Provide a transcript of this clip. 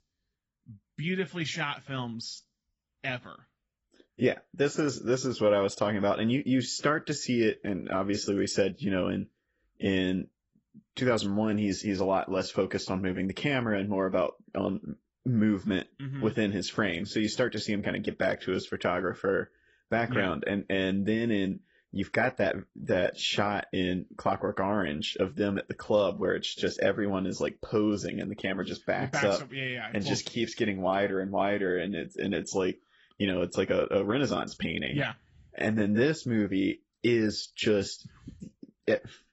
beautifully shot films ever yeah this is this is what i was talking about and you you start to see it and obviously we said you know in in 2001 he's he's a lot less focused on moving the camera and more about on movement mm-hmm. within his frame so you start to see him kind of get back to his photographer background yeah. and and then in you've got that that shot in clockwork orange of them at the club where it's just everyone is like posing and the camera just backs, backs up, up yeah, yeah, yeah. and just keeps getting wider and wider and it's and it's like you know it's like a, a renaissance painting yeah and then this movie is just at